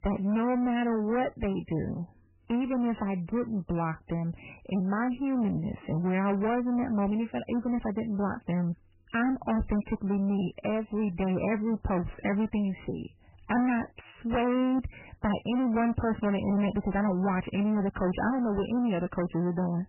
that no matter what they do, even if I didn't block them in my humanness and where I was in that moment, if I, even if I didn't block them, I'm authentically me every day, every post, everything you see. I'm not swayed by any one person on the internet because I don't watch any other coach. I don't know what any other coaches are doing,